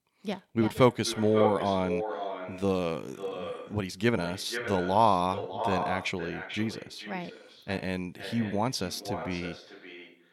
Yeah. We yeah. would focus more on the what he's given us, the law than actually Jesus. Right. And and he wants us to be